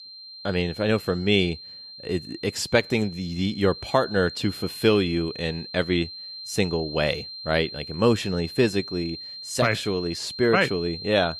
I mean, if I know for me, it, expecting the, the your partner to fulfill you in every single way, right? Like emotionally, physically, sexually, right. spiritually. Right. Yeah.